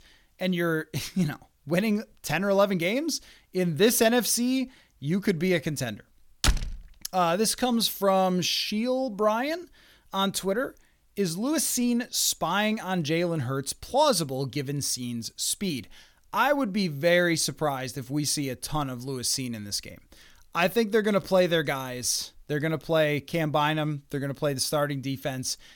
and you're, you know, winning 10 or 11 games in this NFC, you could be a contender. Uh, this comes from Sheil Brian on Twitter. Is Lewis Seen spying on Jalen Hurts plausible given Scene's speed? I would be very surprised if we see a ton of Lewis Seen in this game. I think they're going to play their guys. They're going to play Cam Bynum. They're going to play the starting defense.